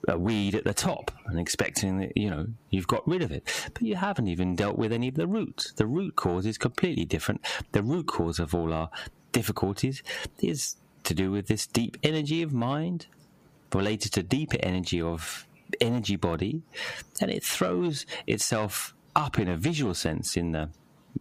a weed at the top and expecting that you know you've got rid of it, but you haven't even dealt with any of the roots. The root cause is completely different. The root cause of all our difficulties is to do with this deep energy of mind related to deeper energy of energy body, and it throws itself. Up in a visual sense, in the